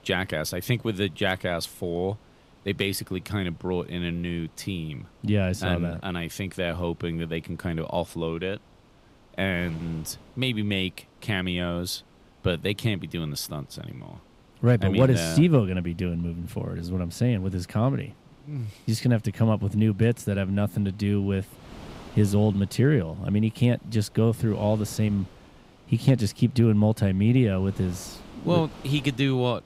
Jackass. I think with the Jackass 4, they basically kind of brought in a new team. Yeah, I saw and, that. And I think they're hoping that they can kind of offload it and maybe make cameos, but they can't be doing the stunts anymore. Right. I but mean, what is Steveo uh, gonna be doing moving forward? Is what I'm saying with his comedy he's going to have to come up with new bits that have nothing to do with his old material i mean he can't just go through all the same he can't just keep doing multimedia with his well with... he could do what